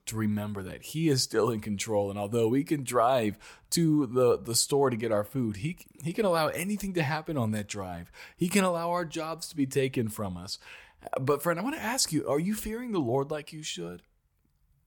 to remember that He is still in control. And although we can drive to the, the store to get our food, he, he can allow anything to happen on that drive. He can allow our jobs to be taken from us. But, friend, I want to ask you are you fearing the Lord like you should?